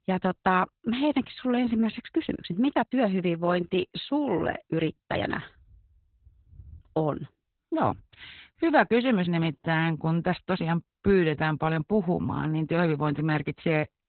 Ja tota, mä heitänkin sulle ensimmäiseksi kysymyksen, että mitä työhyvinvointi sulle yrittäjänä on? Joo, hyvä kysymys nimittäin, kun tästä tosiaan pyydetään paljon puhumaan, niin työhyvinvointi merkitsee